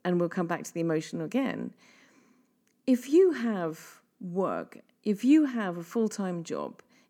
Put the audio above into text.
and we'll come back to the emotional again. If you have work, if you have a full time job,